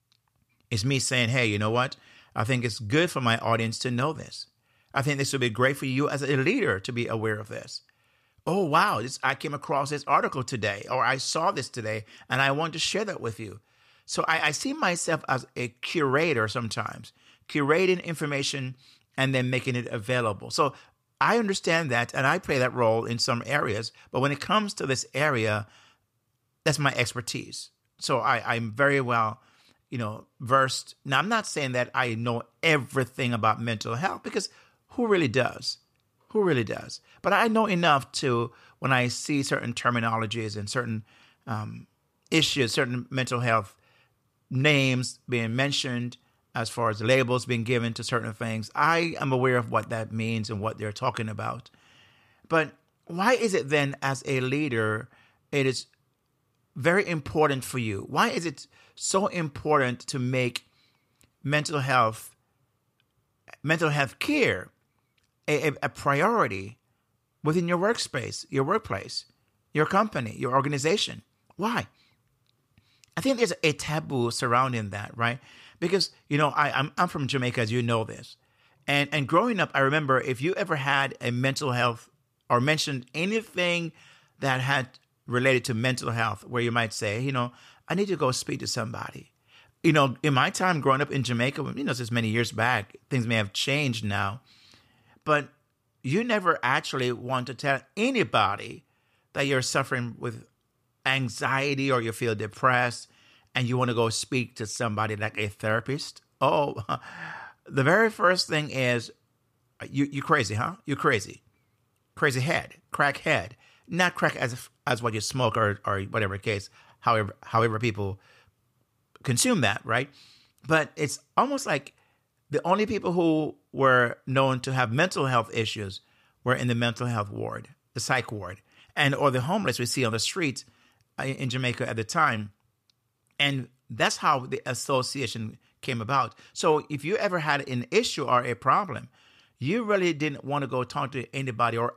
It's me saying, "Hey, you know what? I think it's good for my audience to know this. I think this would be great for you as a leader to be aware of this." Oh, wow, this I came across this article today or I saw this today and I want to share that with you so I, I see myself as a curator sometimes, curating information and then making it available. so i understand that and i play that role in some areas. but when it comes to this area, that's my expertise. so I, i'm very well, you know, versed. now, i'm not saying that i know everything about mental health because who really does? who really does? but i know enough to when i see certain terminologies and certain um, issues, certain mental health, names being mentioned as far as labels being given to certain things i am aware of what that means and what they're talking about but why is it then as a leader it is very important for you why is it so important to make mental health mental health care a, a, a priority within your workspace your workplace your company your organization why i think there's a taboo surrounding that right because you know I, I'm, I'm from jamaica as you know this and and growing up i remember if you ever had a mental health or mentioned anything that had related to mental health where you might say you know i need to go speak to somebody you know in my time growing up in jamaica you know since many years back things may have changed now but you never actually want to tell anybody that you're suffering with anxiety or you feel depressed and you want to go speak to somebody like a therapist oh the very first thing is you you crazy huh you're crazy crazy head crack head not crack as if, as what you smoke or, or whatever case however however people consume that right but it's almost like the only people who were known to have mental health issues were in the mental health ward the psych ward and or the homeless we see on the streets, in Jamaica at the time. And that's how the association came about. So, if you ever had an issue or a problem, you really didn't want to go talk to anybody or